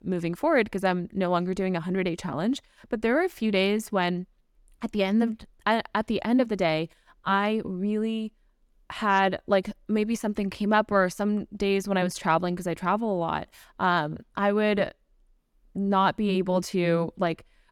moving forward because I'm no longer doing a 100 day challenge, but there were a few days when. At the end of at the end of the day, I really had like maybe something came up, or some days when I was traveling because I travel a lot, um, I would not be able to like.